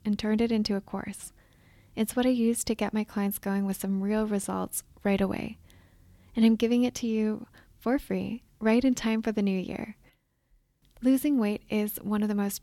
and turned it into a course. It's what I use to get my clients going with some real results right away. And I'm giving it to you for free right in time for the new year. Losing weight is one of the most